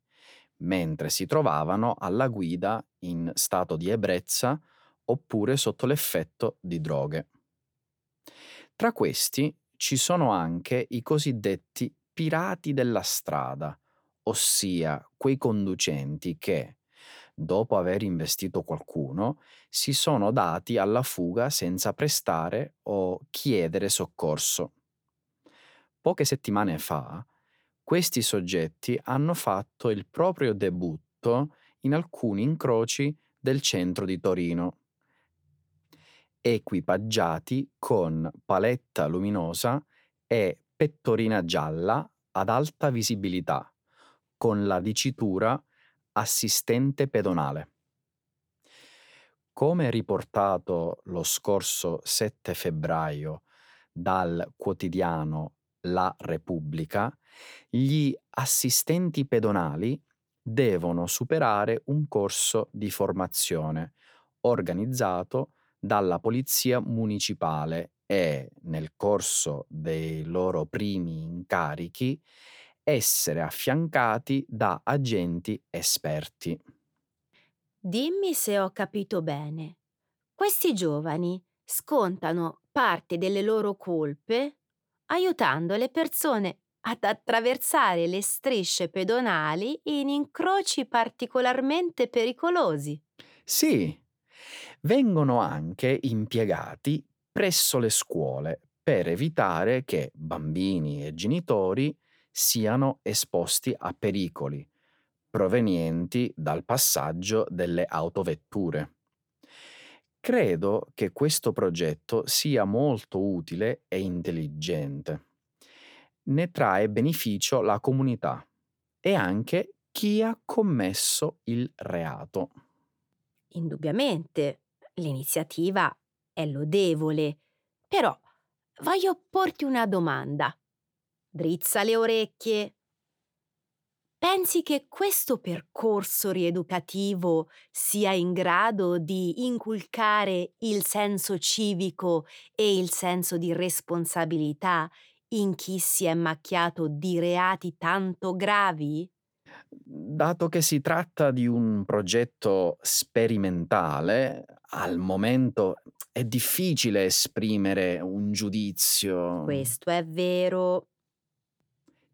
mentre si trovavano alla guida in stato di ebrezza oppure sotto l'effetto di droghe. Tra questi ci sono anche i cosiddetti pirati della strada ossia quei conducenti che, dopo aver investito qualcuno, si sono dati alla fuga senza prestare o chiedere soccorso. Poche settimane fa, questi soggetti hanno fatto il proprio debutto in alcuni incroci del centro di Torino, equipaggiati con paletta luminosa e pettorina gialla ad alta visibilità con la dicitura assistente pedonale. Come riportato lo scorso 7 febbraio dal quotidiano La Repubblica, gli assistenti pedonali devono superare un corso di formazione organizzato dalla Polizia Municipale e nel corso dei loro primi incarichi essere affiancati da agenti esperti. Dimmi se ho capito bene. Questi giovani scontano parte delle loro colpe aiutando le persone ad attraversare le strisce pedonali in incroci particolarmente pericolosi. Sì. Vengono anche impiegati presso le scuole per evitare che bambini e genitori siano esposti a pericoli provenienti dal passaggio delle autovetture. Credo che questo progetto sia molto utile e intelligente. Ne trae beneficio la comunità e anche chi ha commesso il reato. Indubbiamente l'iniziativa è lodevole, però voglio porti una domanda. Drizza le orecchie. Pensi che questo percorso rieducativo sia in grado di inculcare il senso civico e il senso di responsabilità in chi si è macchiato di reati tanto gravi? Dato che si tratta di un progetto sperimentale, al momento è difficile esprimere un giudizio. Questo è vero.